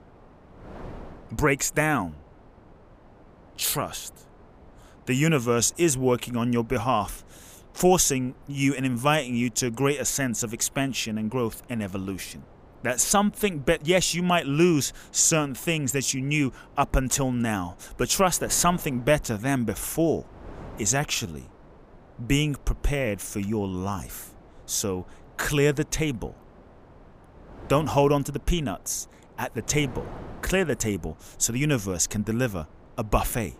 breaks down, trust. The universe is working on your behalf, forcing you and inviting you to a greater sense of expansion and growth and evolution. That something better, yes, you might lose certain things that you knew up until now, but trust that something better than before is actually being prepared for your life. So, clear the table. Don't hold on to the peanuts at the table. Clear the table so the universe can deliver a buffet